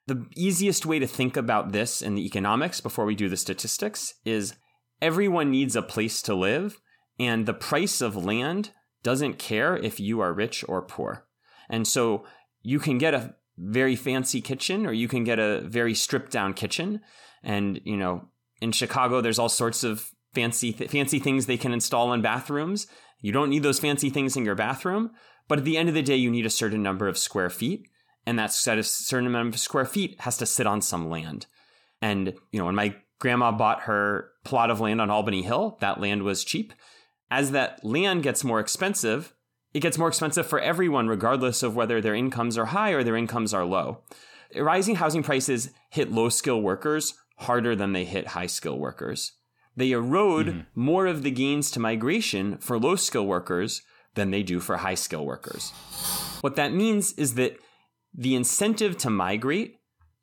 The easiest way to think about this in the economics before we do the statistics is everyone needs a place to live, and the price of land doesn't care if you are rich or poor and so you can get a very fancy kitchen or you can get a very stripped down kitchen and you know in chicago there's all sorts of fancy th- fancy things they can install in bathrooms you don't need those fancy things in your bathroom but at the end of the day you need a certain number of square feet and that set a certain amount of square feet has to sit on some land and you know when my grandma bought her plot of land on albany hill that land was cheap as that land gets more expensive, it gets more expensive for everyone, regardless of whether their incomes are high or their incomes are low. Rising housing prices hit low skill workers harder than they hit high skill workers. They erode mm-hmm. more of the gains to migration for low skill workers than they do for high skill workers. What that means is that the incentive to migrate